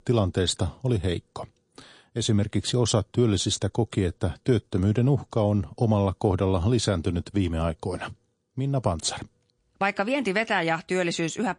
tilanteesta oli heikko. Esimerkiksi osa työllisistä koki, että työttömyyden uhka on omalla kohdalla lisääntynyt viime aikoina. Minna Pantsar. Vaikka vienti vetää työllisyys yhä